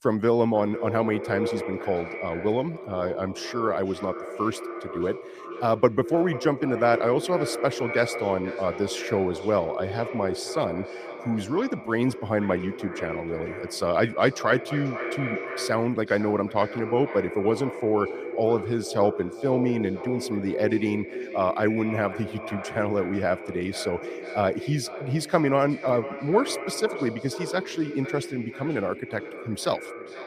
from Willem on on how many times he's been called uh, Willem. Uh, I'm sure I was not the first to do it. Uh, but before we jump into that i also have a special guest on uh, this show as well i have my son who's really the brains behind my youtube channel really it's uh, i i try to to sound like i know what i'm talking about but if it wasn't for all of his help in filming and doing some of the editing uh, i wouldn't have the youtube channel that we have today so uh, he's he's coming on uh, more specifically because he's actually interested in becoming an architect himself